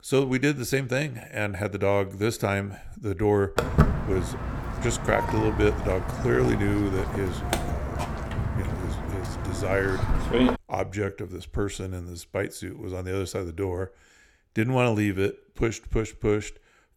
So we did the same thing and had the dog. This time, the door was just cracked a little bit. The dog clearly knew that his, uh, you know, his his desired object of this person in this bite suit was on the other side of the door. Didn't want to leave it. Pushed, pushed, pushed.